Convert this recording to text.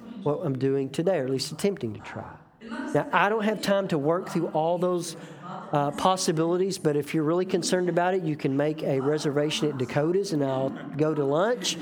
what I'm doing today, or at least attempting to try. Now, I don't have time to work through all those uh, possibilities, but if you're really concerned about it, you can make a reservation at Dakota's and I'll go to lunch